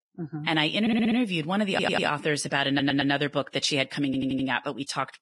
And I interviewed one of the authors about another book that she had coming out, but we talked